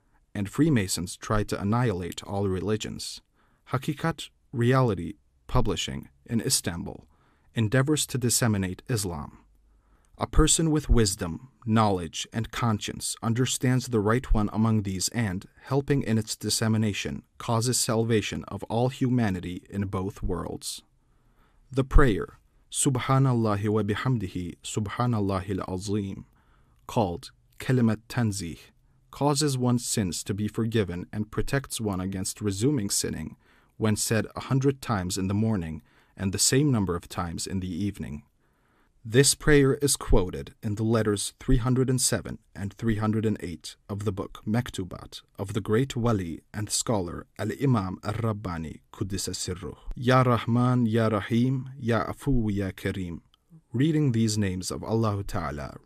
and freemasons try to annihilate all religions hakikat reality publishing in istanbul endeavors to disseminate islam a person with wisdom, knowledge, and conscience understands the right one among these, and helping in its dissemination causes salvation of all humanity in both worlds. The prayer Subhanallah wa bihamdihi, Subhanallahil azim called kalimat causes one's sins to be forgiven and protects one against resuming sinning when said a hundred times in the morning and the same number of times in the evening. This prayer is quoted in the letters 307 and 308 of the book Maktubat of the great Wali and scholar Al Imam Al Rabbani Quddis Sirruh. Ya Rahman Ya Rahim Ya Afu Ya Karim. Reading these names of Allah Ta'ala